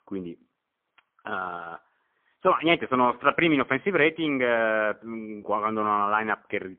Quindi uh, Insomma, niente, sono straprimi in offensive rating. Eh, quando non ho una lineup, che